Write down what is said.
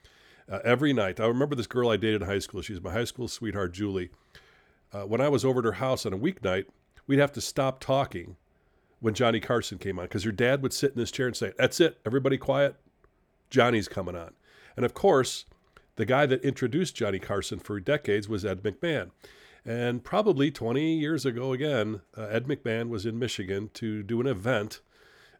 Uh, every night, I remember this girl I dated in high school. She was my high school sweetheart, Julie. Uh, when I was over at her house on a weeknight, we'd have to stop talking when Johnny Carson came on because her dad would sit in his chair and say, That's it, everybody quiet. Johnny's coming on. And of course, the guy that introduced Johnny Carson for decades was Ed McMahon and probably 20 years ago again uh, ed mcmahon was in michigan to do an event